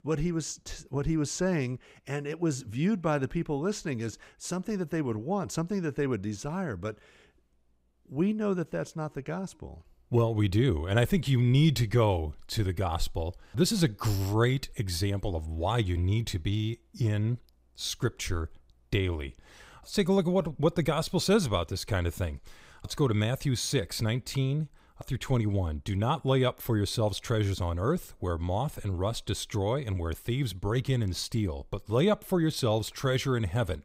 what he was t- what he was saying and it was viewed by the people listening as something that they would want something that they would desire but we know that that's not the gospel well we do and i think you need to go to the gospel this is a great example of why you need to be in scripture daily let's take a look at what, what the gospel says about this kind of thing let's go to matthew 6 19 through 21 do not lay up for yourselves treasures on earth where moth and rust destroy and where thieves break in and steal but lay up for yourselves treasure in heaven